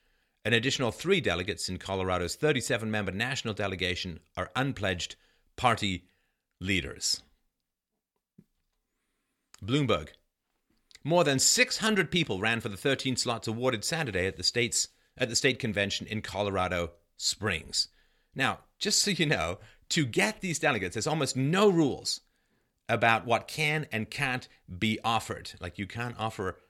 An additional three delegates in Colorado's 37 member national delegation are unpledged party leaders. Bloomberg More than 600 people ran for the 13 slots awarded Saturday at the state's at the state convention in Colorado Springs now just so you know to get these delegates there's almost no rules about what can and can't be offered like you can't offer